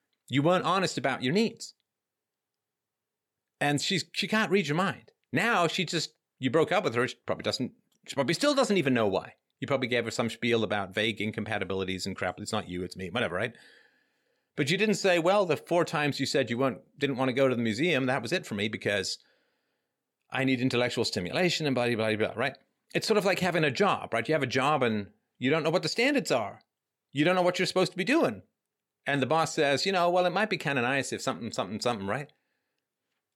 You weren't honest about your needs. And she's she can't read your mind. Now she just you broke up with her. She probably doesn't, she probably still doesn't even know why. You probably gave her some spiel about vague incompatibilities and crap. It's not you, it's me, whatever, right? But you didn't say, well, the four times you said you weren't didn't want to go to the museum, that was it for me because I need intellectual stimulation and blah blah blah blah, right? It's sort of like having a job, right? You have a job and you don't know what the standards are. You don't know what you're supposed to be doing and the boss says you know well it might be kind of nice if something something something right